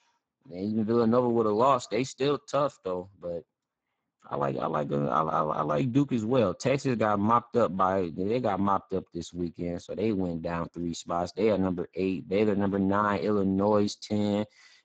and even Villanova would have lost. They still tough though, but I like I like I, I, I like Duke as well. Texas got mopped up by they got mopped up this weekend, so they went down three spots. They at number eight. Baylor number nine. Illinois ten.